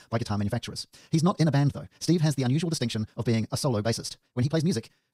by guitar manufacturers. He's not in a band though. Steve has the unusual distinction of being a solo bassist. When he plays music,